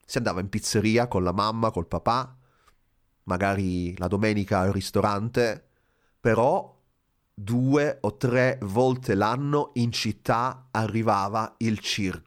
si andava in pizzeria con la mamma, col papà, magari la domenica al ristorante, però due o tre volte l'anno in città arrivava il